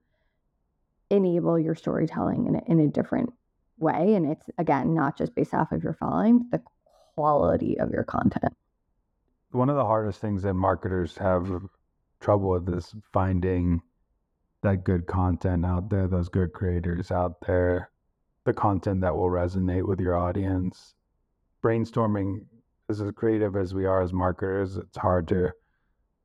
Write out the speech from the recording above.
enable your storytelling in a, in a different way. And it's again not just based off of your following, but the quality of your content. One of the hardest things that marketers have trouble with is finding that good content out there, those good creators out there, the content that will resonate with your audience. Brainstorming, is as creative as we are as marketers, it's hard to.